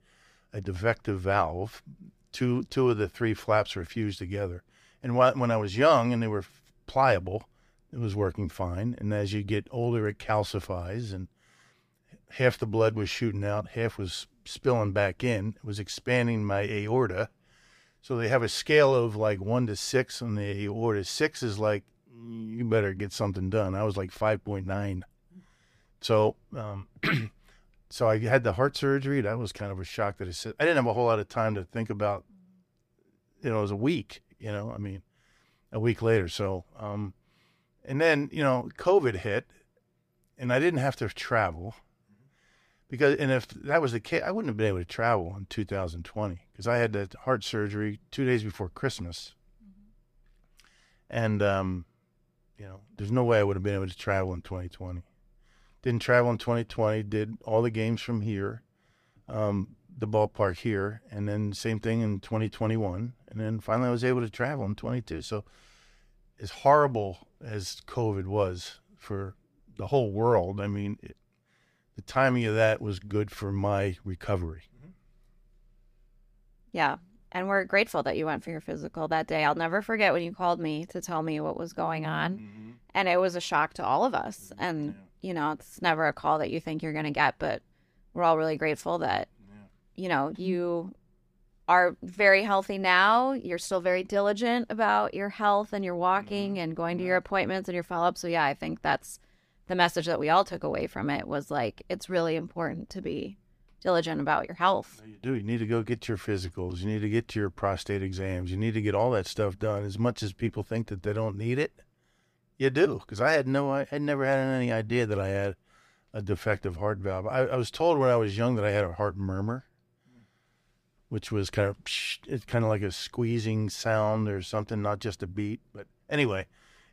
a defective valve. Two, two of the three flaps were fused together, and while, when I was young, and they were pliable, it was working fine. And as you get older, it calcifies, and half the blood was shooting out, half was spilling back in. It was expanding my aorta, so they have a scale of like one to six, and the aorta six is like you better get something done. I was like 5.9. So, um, so I had the heart surgery. That was kind of a shock that I said, I didn't have a whole lot of time to think about, you know, it was a week, you know, I mean a week later. So, um, and then, you know, COVID hit and I didn't have to travel mm-hmm. because, and if that was the case, I wouldn't have been able to travel in 2020 because I had the heart surgery two days before Christmas. Mm-hmm. And, um, you know, there's no way I would have been able to travel in 2020. Didn't travel in 2020. Did all the games from here, um, the ballpark here, and then same thing in 2021. And then finally, I was able to travel in 22. So, as horrible as COVID was for the whole world, I mean, it, the timing of that was good for my recovery. Yeah and we're grateful that you went for your physical that day i'll never forget when you called me to tell me what was going on mm-hmm. and it was a shock to all of us mm-hmm. and yeah. you know it's never a call that you think you're going to get but we're all really grateful that yeah. you know mm-hmm. you are very healthy now you're still very diligent about your health and your walking mm-hmm. and going yeah. to your appointments and your follow-up so yeah i think that's the message that we all took away from it was like it's really important to be diligent about your health you do you need to go get your physicals you need to get to your prostate exams you need to get all that stuff done as much as people think that they don't need it you do because i had no i had never had any idea that i had a defective heart valve I, I was told when i was young that i had a heart murmur which was kind of it's kind of like a squeezing sound or something not just a beat but anyway